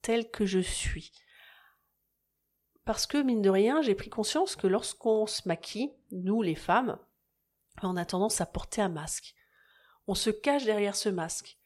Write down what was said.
telle que je suis. Parce que mine de rien, j'ai pris conscience que lorsqu'on se maquille, nous les femmes, on a tendance à porter un masque. On se cache derrière ce masque.